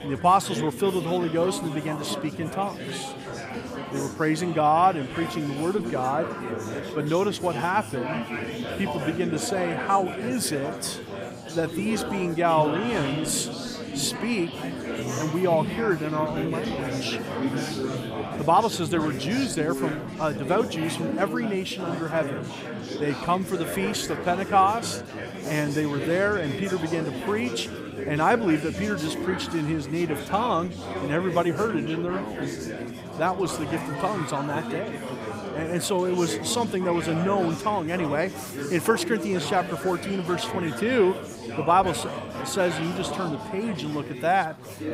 and the apostles were filled with the holy ghost and they began to speak in tongues they were praising God and preaching the word of God. But notice what happened. People begin to say, How is it that these being Galileans speak and we all hear it in our own language? The Bible says there were Jews there from, uh, devout Jews from every nation under heaven. They had come for the feast of Pentecost and they were there and Peter began to preach. And I believe that Peter just preached in his native tongue and everybody heard it in their own that was the gift of tongues on that day. And so it was something that was a known tongue anyway. In 1 Corinthians chapter 14 verse 22, the Bible says, you can just turn the page and look at that.